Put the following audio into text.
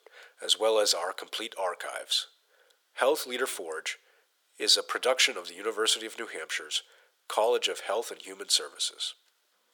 as well as our complete archives. Health Leader Forge is a production of the University of New Hampshire's College of Health and Human Services.